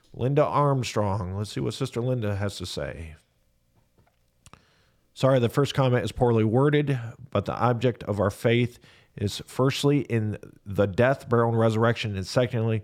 linda armstrong. let's see what sister linda has to say. sorry, the first comment is poorly worded. but the object of our faith. Is firstly in the death burial and resurrection, and secondly,